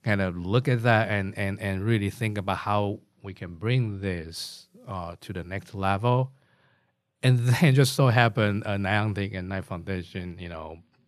kind of look at that and and and really think about how we can bring this uh, to the next level, and then just so happened uh, think and Knight Foundation, you know,